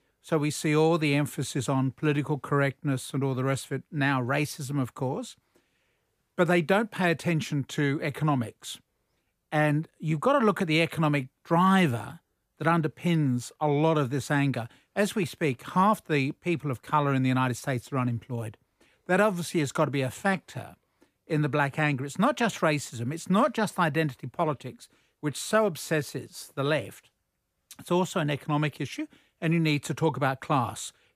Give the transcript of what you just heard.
So, we see all the emphasis on political correctness and all the rest of it now, racism, of course. But they don't pay attention to economics. And you've got to look at the economic driver that underpins a lot of this anger. As we speak, half the people of color in the United States are unemployed. That obviously has got to be a factor in the black anger. It's not just racism, it's not just identity politics, which so obsesses the left, it's also an economic issue. And you need to talk about class.